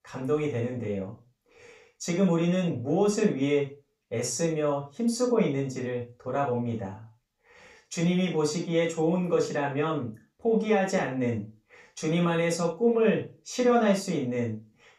감동이 되는데요. 지금 우리는 무엇을 위해 애쓰며 힘쓰고 있는지를 돌아봅니다. 주님이 보시기에 좋은 것이라면 포기하지 않는, 주님 안에서 꿈을 실현할 수 있는